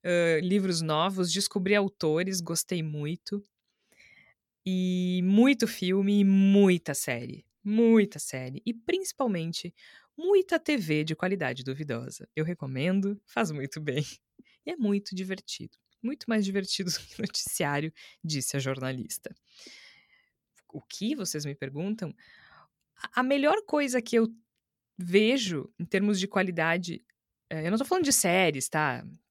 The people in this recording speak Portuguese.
livros novos, descobri autores, gostei muito. E muito filme e muita série. Muita série. E principalmente muita TV de qualidade duvidosa. Eu recomendo, faz muito bem. E é muito divertido. Muito mais divertido do que o noticiário, disse a jornalista. O que vocês me perguntam? A melhor coisa que eu vejo em termos de qualidade, eu não estou falando de séries, tá?